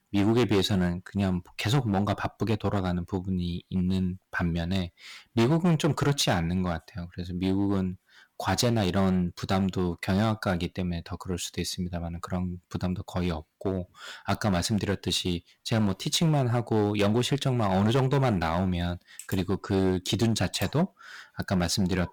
미국에 비해서는 그냥 계속 뭔가 바쁘게 돌아가는 부분이 있는 반면에 미국은 좀 그렇지 않는 것 같아요. 그래서 미국은 과제나 이런 부담도 경영학과이기 때문에 더 그럴 수도 있습니다만 그런 부담도 거의 없고 아까 말씀드렸듯이 제가 뭐 티칭만 하고 연구 실적만 어느 정도만 나오면 그리고 그 기준 자체도 아까